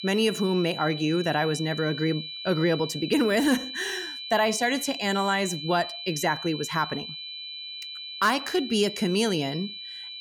many of whom may argue that I was never agreeable to begin with, that I started to analyze what exactly was happening. I could be a chameleon